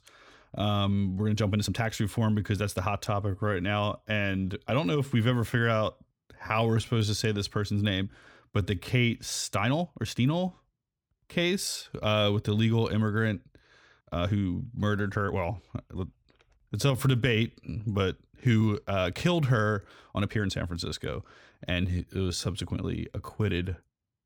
um, we're going to jump into some tax reform because that's the hot topic right now and i don't know if we've ever figured out how we're supposed to say this person's name but the kate steinel or Steenel case uh, with the legal immigrant uh, who murdered her well it's up for debate but who uh, killed her on a pier in san francisco and who was subsequently acquitted